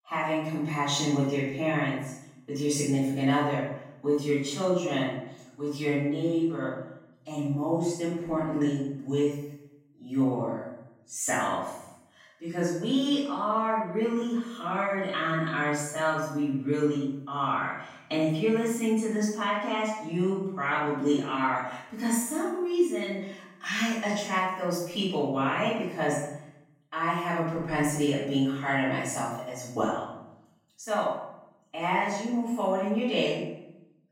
Having compassion with your parents, with your significant other, with your children, with your neighbor. And most importantly, with yourself. Because we are really hard on ourselves. We really are. And if you're listening to this podcast, you probably are. Because some reason I attract those people. Why? Because I have a propensity of being hard on myself as well. So as you move forward in your day,